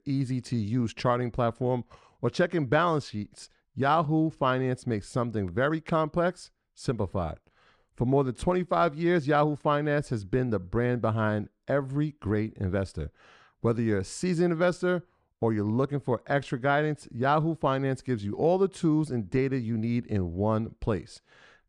easy to use charting platform, or checking balance sheets, Yahoo Finance makes something very complex, simplified. For more than 25 years, Yahoo Finance has been the brand behind every great investor. Whether you're a seasoned investor or you're looking for extra guidance, Yahoo Finance gives you all the tools and data you need in one place.